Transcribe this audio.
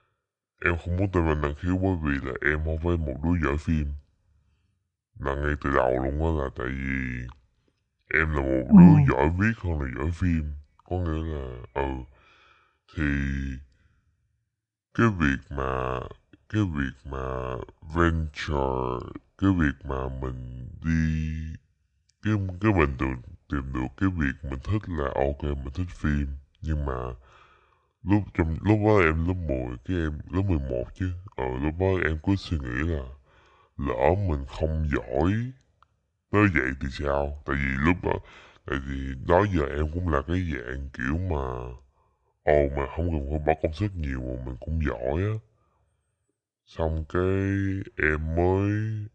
em không muốn tin vào năng khiếu bởi vì là em không phải một đứa giỏi phim là ngay từ đầu luôn đó là tại vì em là một đứa ừ. giỏi viết hơn là giỏi phim có nghĩa là Ừ thì cái việc mà cái việc mà venture cái việc mà mình đi cái cái mình tìm được cái việc mình thích là ok mình thích phim nhưng mà lúc trong lúc đó em lớp 10 cái em lớp 11 chứ. Ờ lúc đó em cứ suy nghĩ là lỡ mình không giỏi tới vậy thì sao? Tại vì lúc đó tại vì đó giờ em cũng là cái dạng kiểu mà ồ oh, mà không cần phải bỏ công sức nhiều mà mình cũng giỏi á. Xong cái em mới